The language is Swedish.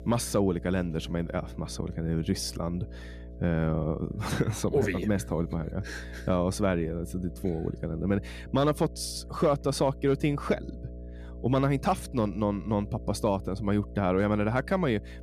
massa olika länder som har haft ja, massa olika Ryssland. som och är mest Och här ja. ja, och Sverige. Alltså det är två olika länder. Men man har fått sköta saker och ting själv. Och man har inte haft någon, någon, någon pappa staten som har gjort det här. Och jag menar, det här kan Man ju